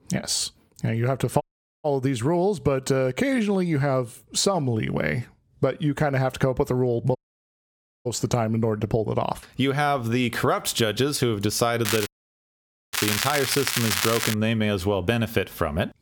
Yes, now you have to follow these rules, but uh, occasionally you have some leeway. But you kind of have to cope with the rule most of the time in order to pull it off. You have the corrupt judges who have decided that if the entire system is broken, they may as well benefit from it,